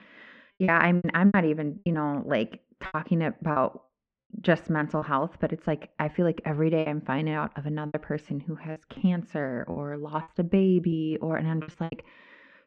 Yeah. I mean, I'm not even, you know, like talking about. Just mental health, but it's like I feel like every day I'm finding out of another person who has cancer or lost a baby, or and I'm just like,